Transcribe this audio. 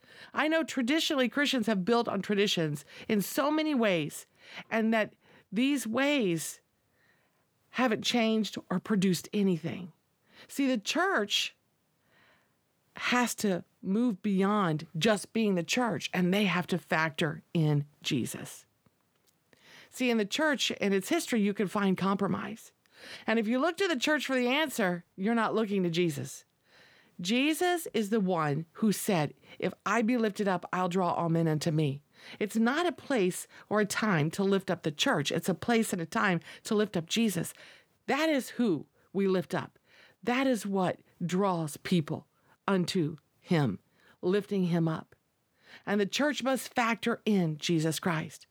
I know traditionally Christians have built on traditions in so many ways, and that these ways haven't changed or produced anything. See, the church has to move beyond just being the church, and they have to factor in Jesus. See in the church and its history you can find compromise. And if you look to the church for the answer, you're not looking to Jesus. Jesus is the one who said, "If I be lifted up, I'll draw all men unto me." It's not a place or a time to lift up the church, it's a place and a time to lift up Jesus. That is who we lift up. That is what draws people unto him, lifting him up. And the church must factor in Jesus Christ.